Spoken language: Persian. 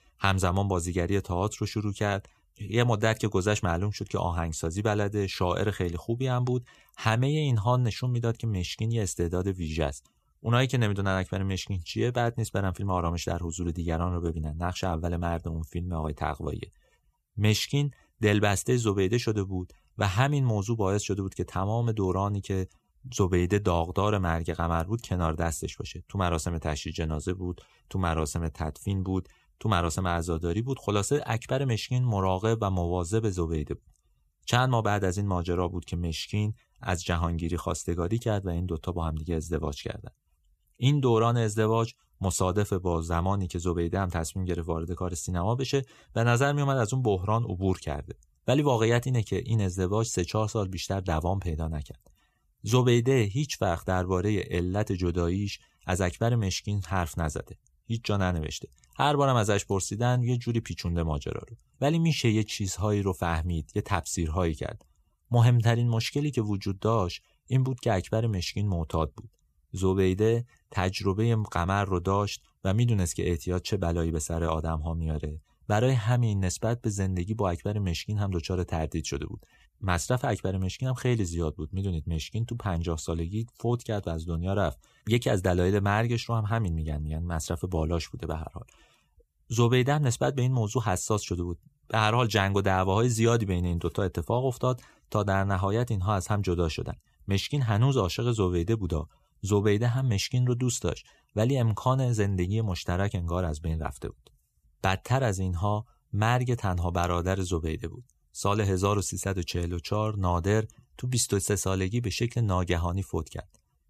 همزمان بازیگری تئاتر رو شروع کرد یه مدت که گذشت معلوم شد که آهنگسازی بلده شاعر خیلی خوبی هم بود همه اینها نشون میداد که مشکین یه استعداد ویژه است اونایی که نمیدونن اکبر مشکین چیه بعد نیست برن فیلم آرامش در حضور دیگران رو ببینن نقش اول مرد اون فیلم آقای تقوایی مشکین دلبسته زبیده شده بود و همین موضوع باعث شده بود که تمام دورانی که زبیده داغدار مرگ قمر بود کنار دستش باشه تو مراسم تشییع جنازه بود تو مراسم تدفین بود تو مراسم اعزاداری بود خلاصه اکبر مشکین مراقب و مواظب زبیده بود چند ماه بعد از این ماجرا بود که مشکین از جهانگیری خواستگاری کرد و این دوتا با هم دیگه ازدواج کردند این دوران ازدواج مصادف با زمانی که زبیده هم تصمیم گرفت وارد کار سینما بشه و نظر می از اون بحران عبور کرده ولی واقعیت اینه که این ازدواج سه چهار سال بیشتر دوام پیدا نکرد زبیده هیچ وقت درباره علت جداییش از اکبر مشکین حرف نزده هیچ جا ننوشته هر بارم ازش پرسیدن یه جوری پیچونده ماجرا رو ولی میشه یه چیزهایی رو فهمید یه تفسیرهایی کرد مهمترین مشکلی که وجود داشت این بود که اکبر مشکین معتاد بود زبیده تجربه قمر رو داشت و میدونست که احتیاط چه بلایی به سر آدم ها میاره برای همین نسبت به زندگی با اکبر مشکین هم دچار تردید شده بود مصرف اکبر مشکین هم خیلی زیاد بود میدونید مشکین تو 50 سالگی فوت کرد و از دنیا رفت یکی از دلایل مرگش رو هم همین میگن میگن مصرف بالاش بوده به هر حال زبیده نسبت به این موضوع حساس شده بود به هر حال جنگ و دعواهای زیادی بین این دوتا اتفاق افتاد تا در نهایت اینها از هم جدا شدن مشکین هنوز عاشق زبیده بودا زبیده هم مشکین رو دوست داشت ولی امکان زندگی مشترک انگار از بین رفته بود بدتر از اینها مرگ تنها برادر زبیده بود سال 1344 نادر تو 23 سالگی به شکل ناگهانی فوت کرد.